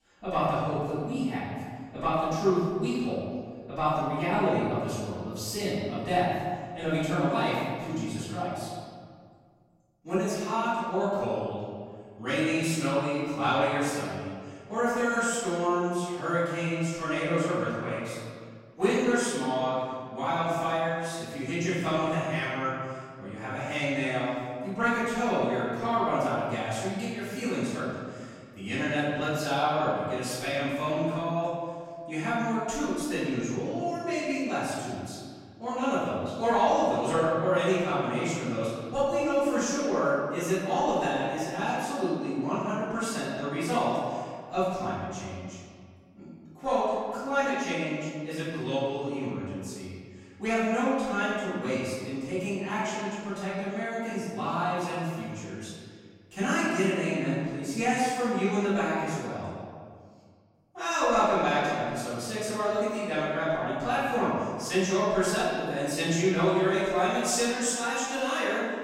about the hope that we have, about the truth we hold, about the reality of this world, of sin, of death, and of eternal life through Jesus Christ. When it's hot or cold, rainy, snowy, cloudy, or sunny, or if there are storms, hurricanes, tornadoes, or earthquakes, wind or smog, wildfires, if you hit your thumb with a hammer or you have a hangnail, you break a toe, your car runs out of gas, or you get your feelings hurt. The internet blips out, or you get a spam phone call. You have more toots than usual, or maybe less toots, or none of those, or all of those, or, or any combination of those. What we know for sure is that all of that is absolutely 100% the result of climate change quote climate change is a global emergency we have no time to waste in taking action to protect americans' lives and futures can i get an amen please yes from you in the back as well. well welcome back to episode six of our look at the democrat party platform since you're perceptive and since you know you're a climate sinner slash denier